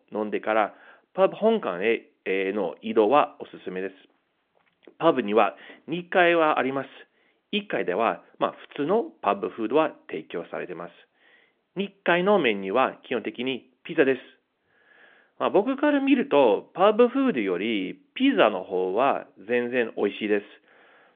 飲んでからパブ本館への移動はおすすすめですパブには2階はあります。1階では、まあ、普通のパブフードは提供されています。2階の面には基本的にピザです。まあ、僕から見ると、パブフードよりピザの方は全然美味しいです